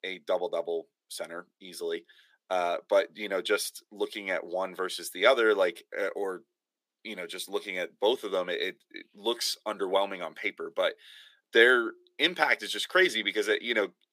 a double double center easily uh but you know just looking at one versus the other like or you know just looking at both of them it, it looks underwhelming on paper but their impact is just crazy because it, you know